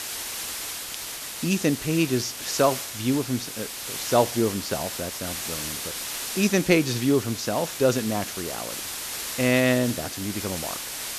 Ethan Page's self view of himself, uh, self view of himself, that sounds brilliant, but Ethan Page's view of himself doesn't match reality, and that's when you become a mark.